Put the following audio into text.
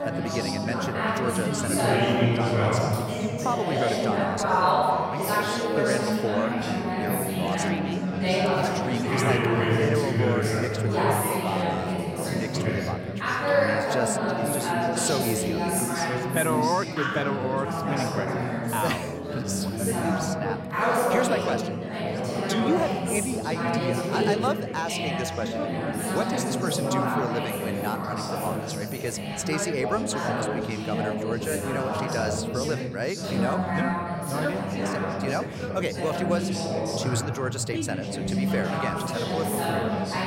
at the beginning and mention Georgia senatorial candidate, John Ossoff. You've probably heard of John Ossoff if you're following because he ran before and narrowly lost. He's dreamy he's dreamy he's like beto o'rourke mixed with barack obama mixed with ivanka trump i mean he's just he's just so easy on the eyes he's beto o'rourke with beto o'rourke's winning record ow Ooh snap here's my question do you have any idea I-, I love asking this question what does this person do for a living when not running for office right because stacey abrams who almost became governor of georgia you know what she does for a living right do you know no no idea no. So, do you know okay well she was she was in the georgia state senate so to be fair again she's had a political career